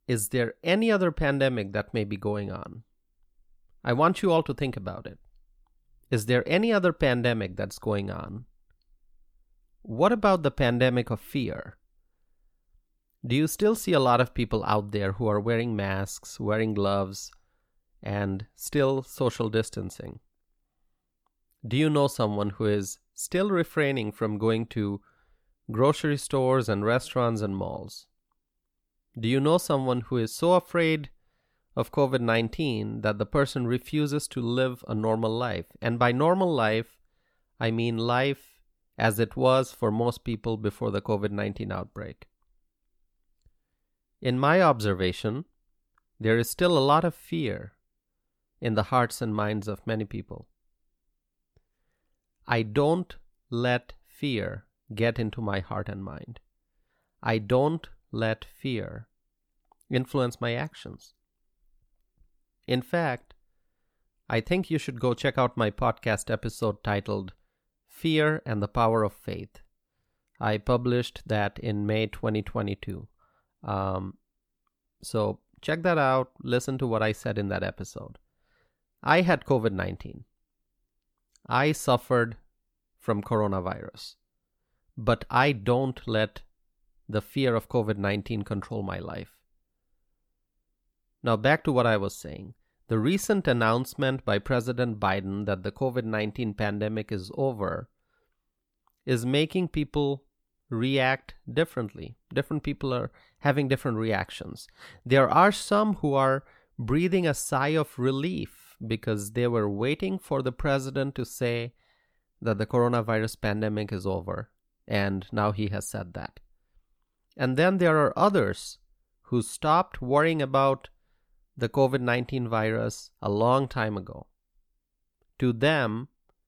is there any other pandemic that may be going on I want you all to think about it is there any other pandemic that's going on what about the pandemic of fear do you still see a lot of people out there who are wearing masks wearing gloves and still social distancing do you know someone who is still refraining from going to grocery stores and restaurants and malls do you know someone who is so afraid of COVID 19 that the person refuses to live a normal life? And by normal life, I mean life as it was for most people before the COVID 19 outbreak. In my observation, there is still a lot of fear in the hearts and minds of many people. I don't let fear get into my heart and mind. I don't. Let fear influence my actions. In fact, I think you should go check out my podcast episode titled Fear and the Power of Faith. I published that in May 2022. Um, so check that out. Listen to what I said in that episode. I had COVID 19. I suffered from coronavirus, but I don't let the fear of covid-19 control my life now back to what i was saying the recent announcement by president biden that the covid-19 pandemic is over is making people react differently different people are having different reactions there are some who are breathing a sigh of relief because they were waiting for the president to say that the coronavirus pandemic is over and now he has said that and then there are others who stopped worrying about the COVID 19 virus a long time ago. To them,